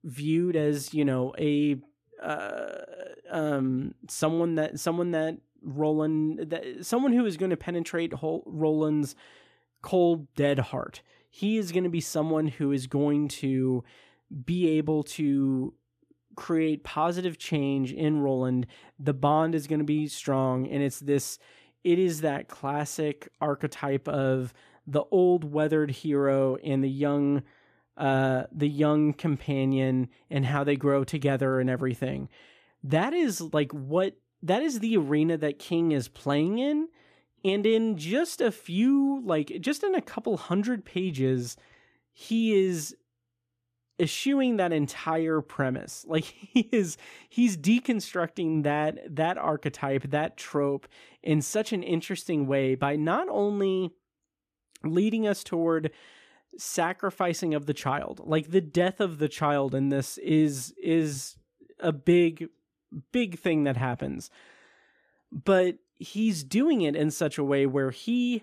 viewed as you know a uh, um, someone that someone that Roland that someone who is going to penetrate Hol- Roland's cold dead heart. He is going to be someone who is going to be able to create positive change in Roland the bond is going to be strong and it's this it is that classic archetype of the old weathered hero and the young uh the young companion and how they grow together and everything that is like what that is the arena that king is playing in and in just a few like just in a couple hundred pages he is Eschewing that entire premise, like he is he's deconstructing that that archetype, that trope in such an interesting way by not only leading us toward sacrificing of the child, like the death of the child in this is is a big big thing that happens, but he's doing it in such a way where he